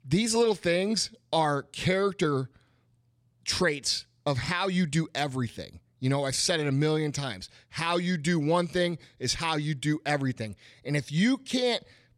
these little things are character traits of how you do everything. You know, I've said it a million times. How you do one thing is how you do everything. And if you can't